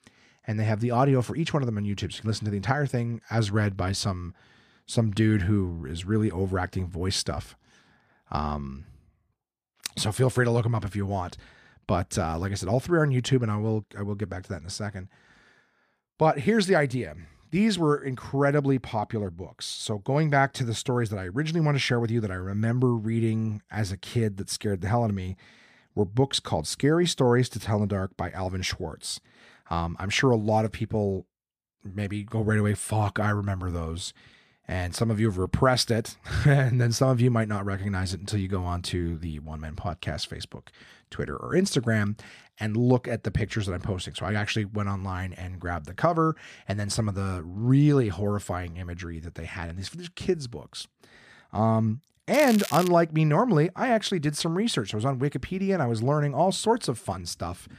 and they have the audio for each one of them on YouTube. So you can listen to the entire thing as read by some, some dude who is really overacting voice stuff. Um, so feel free to look them up if you want. But, uh, like I said, all three are on YouTube and I will, I will get back to that in a second. But here's the idea. These were incredibly popular books. So, going back to the stories that I originally want to share with you that I remember reading as a kid that scared the hell out of me were books called Scary Stories to Tell in the Dark by Alvin Schwartz. Um, I'm sure a lot of people maybe go right away, fuck, I remember those and some of you have repressed it and then some of you might not recognize it until you go on to the one man podcast facebook twitter or instagram and look at the pictures that i'm posting so i actually went online and grabbed the cover and then some of the really horrifying imagery that they had in these, these kids books um, and unlike me normally i actually did some research i was on wikipedia and i was learning all sorts of fun stuff